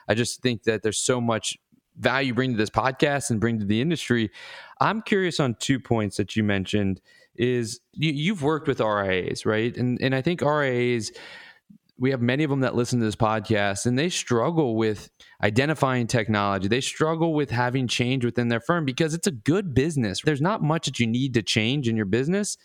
I just think that there's so much value bring to this podcast and bring to the industry. I'm curious on two points that you mentioned. Is you have worked with RIAs, right? And and I think RIAs we have many of them that listen to this podcast and they struggle with identifying technology. They struggle with having change within their firm because it's a good business. There's not much that you need to change in your business